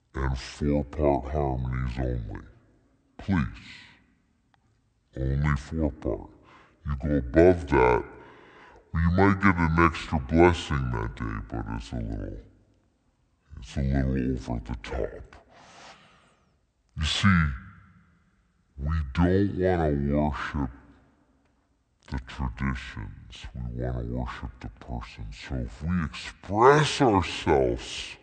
and four-part harmonies only. Please only four part you go above that well, you might get an extra blessing that day but it's a little it's a little over the top you see we don't want to worship the traditions we want to worship the person so if we express ourselves